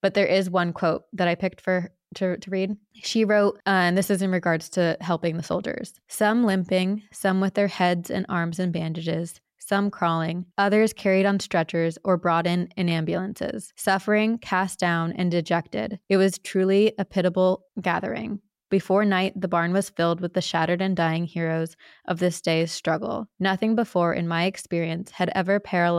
But there is one quote that I picked for her. To, to read She wrote uh, and this is in regards to helping the soldiers. some limping, some with their heads and arms and bandages, some crawling, others carried on stretchers or brought in in ambulances suffering cast down and dejected. It was truly a pitiable gathering. Before night, the barn was filled with the shattered and dying heroes of this day's struggle. Nothing before, in my experience, had ever